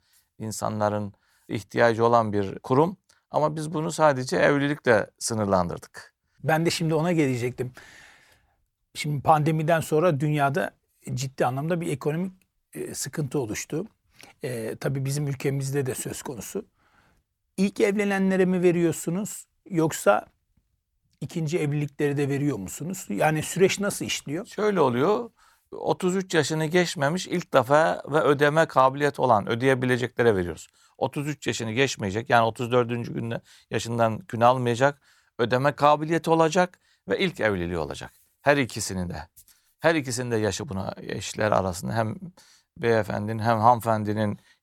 insanların ihtiyacı olan bir kurum. Ama biz bunu sadece evlilikle sınırlandırdık. Ben de şimdi ona gelecektim. Şimdi pandemiden sonra dünyada ciddi anlamda bir ekonomik sıkıntı oluştu. Ee, tabii bizim ülkemizde de söz konusu. İlk evlenenlere mi veriyorsunuz yoksa ikinci evlilikleri de veriyor musunuz? Yani süreç nasıl işliyor? Şöyle oluyor. 33 yaşını geçmemiş ilk defa ve ödeme kabiliyet olan ödeyebileceklere veriyoruz. 33 yaşını geçmeyecek yani 34. günde yaşından gün almayacak ödeme kabiliyeti olacak ve ilk evliliği olacak. Her ikisinin de. Her ikisinin de yaşı buna eşler arasında hem beyefendinin hem hanımefendinin